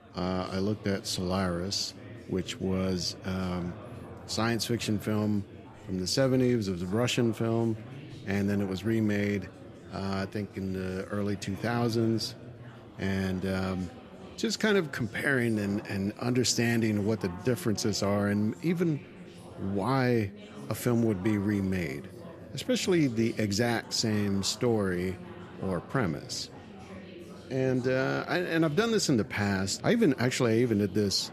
Uh, I looked at Solaris which was um a science fiction film from the 70s, it was a Russian film and then it was remade uh, I think in the early 2000s and um just kind of comparing and and understanding what the differences are and even why a film would be remade, especially the exact same story or premise, and uh, I, and I've done this in the past. I even actually I even did this